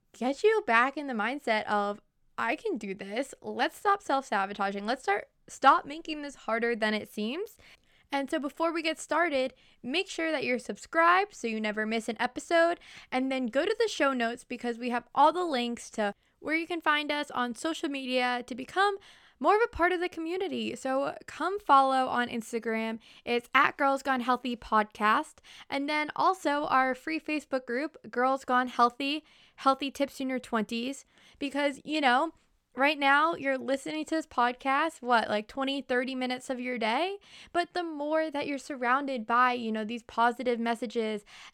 get you back in the mindset of. I can do this. Let's stop self-sabotaging. Let's start stop making this harder than it seems. And so before we get started, make sure that you're subscribed so you never miss an episode and then go to the show notes because we have all the links to where you can find us on social media to become more of a part of the community. So come follow on Instagram. It's at Girls Gone Healthy Podcast. And then also our free Facebook group, Girls Gone Healthy, Healthy Tips in Your 20s. Because, you know, right now you're listening to this podcast, what, like 20, 30 minutes of your day? But the more that you're surrounded by, you know, these positive messages